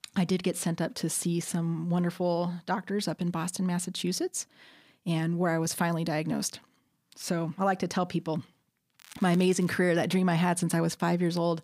i did get sent up to see some wonderful doctors up in boston massachusetts and where i was finally diagnosed so i like to tell people my amazing career, that dream I had since I was five years old,